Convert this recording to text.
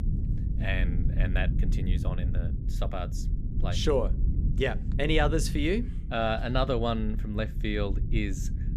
And and that continues on in the Sopards' play. Sure, yeah. Any others for you? Uh, another one from left field is